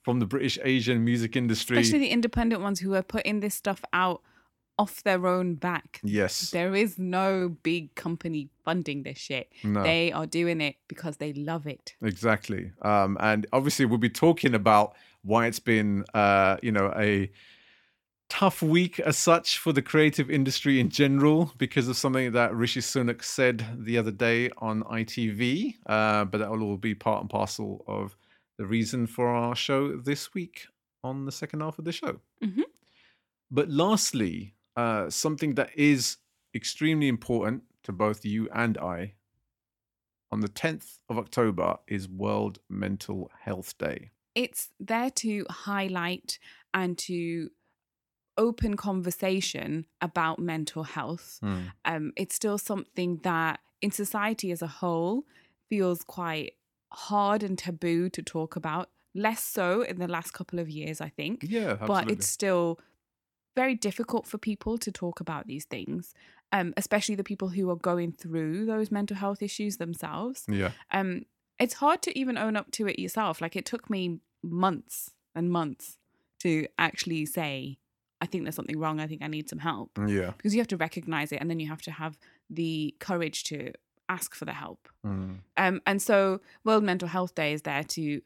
from the British Asian music industry, especially the independent ones who are putting this stuff out. Off their own back. Yes. There is no big company funding this shit. No. They are doing it because they love it. Exactly. Um, and obviously we'll be talking about why it's been, uh, you know, a tough week as such for the creative industry in general. Because of something that Rishi Sunak said the other day on ITV. Uh, but that will all be part and parcel of the reason for our show this week on the second half of the show. Mm-hmm. But lastly... Uh, something that is extremely important to both you and I. On the tenth of October is World Mental Health Day. It's there to highlight and to open conversation about mental health. Hmm. Um, it's still something that, in society as a whole, feels quite hard and taboo to talk about. Less so in the last couple of years, I think. Yeah, absolutely. but it's still very difficult for people to talk about these things. Um, especially the people who are going through those mental health issues themselves. Yeah. Um, it's hard to even own up to it yourself. Like it took me months and months to actually say, I think there's something wrong. I think I need some help. Yeah. Because you have to recognize it and then you have to have the courage to ask for the help. Mm. Um and so World Mental Health Day is there to